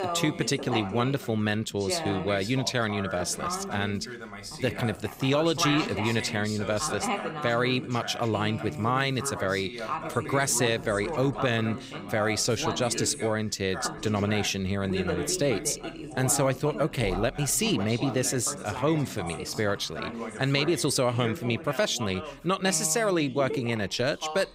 two particularly wonderful mentors who were Unitarian Universalists, and the kind of the theology of a Unitarian Universalists. Very much aligned with mine. It's a very progressive, very open, very social justice oriented denomination here in the United States. And so I thought, okay, let me see. Maybe this is a home for me spiritually. And maybe it's also a home for me professionally, not necessarily working in a church, but